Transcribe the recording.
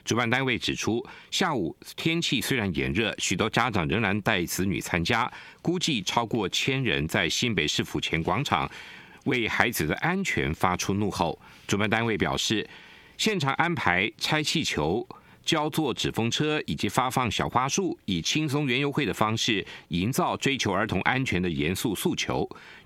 主办单位指出，下午天气虽然炎热，许多家长仍然带子女参加，估计超过千人在新北市府前广场为孩子的安全发出怒吼。主办单位表示。现场安排拆气球、教做纸风车以及发放小花束，以轻松园游会的方式，营造追求儿童安全的严肃诉求